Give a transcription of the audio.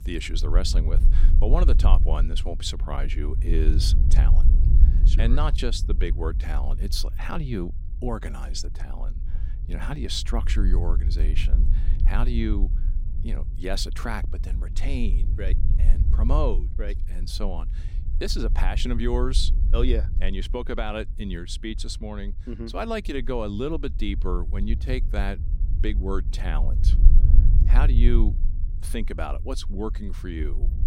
the issues they're wrestling with. But one of the top one, this won't surprise you, is talent, sure. and not just the big word talent. It's how do you organize the talent you know how do you structure your organization how do you you know yes attract but then retain right. and promote right. and so on this is a passion of yours oh yeah and you spoke about it in your speech this morning mm-hmm. so i'd like you to go a little bit deeper when you take that big word talent how do you think about it what's working for you